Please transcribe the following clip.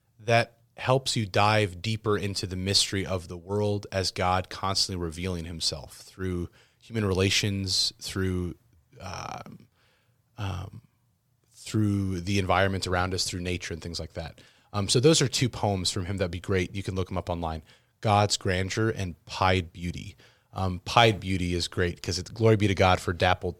that. Helps you dive deeper into the mystery of the world as God constantly revealing Himself through human relations, through um, um, through the environment around us, through nature, and things like that. Um, so, those are two poems from Him that'd be great. You can look them up online God's Grandeur and Pied Beauty. Um, pied Beauty is great because it's glory be to God for dappled